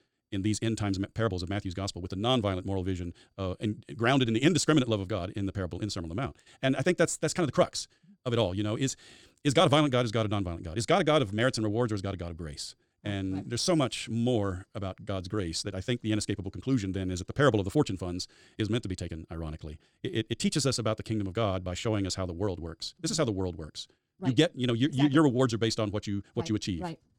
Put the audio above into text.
in these end times parables of matthew's gospel with the nonviolent moral vision. Uh, and grounded in the indiscriminate love of God in the parable in the Sermon on the Mount. And I think that's that's kind of the crux of it all. You know, is, is God a violent God? Is God a nonviolent God? Is God a God of merits and rewards or is God a God of grace? And right. there's so much more about God's grace that I think the inescapable conclusion then is that the parable of the fortune funds is meant to be taken ironically. It, it, it teaches us about the kingdom of God by showing us how the world works. This is how the world works. Right. You get, you know, your, exactly. you, your rewards are based on what you what right. you achieve. Right.